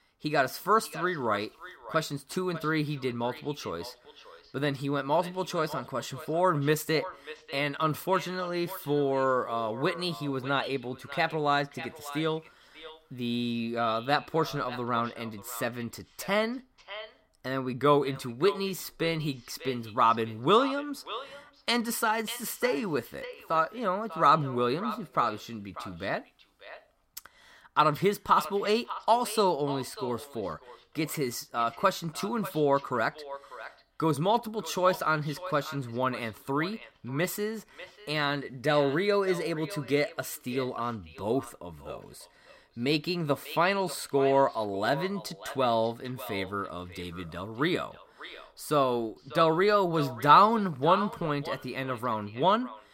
He got his first three right. Questions two and three, he did multiple choice, but then he went multiple choice on question four and missed it. And unfortunately for uh, Whitney, he was not able to capitalize to get the steal. The uh, that portion of the round ended seven to ten, and then we go into Whitney's spin. He spins Robin Williams and decides to stay with it. Thought you know, it's Robin Williams. He probably shouldn't be too bad. Out of his possible eight, also only scores four. Gets his uh, question two and four correct. Goes multiple choice on his questions one and three. Misses. And Del Rio is able to get a steal on both of those, making the final score 11 to 12 in favor of David Del Rio. So Del Rio was down one point at the end of round one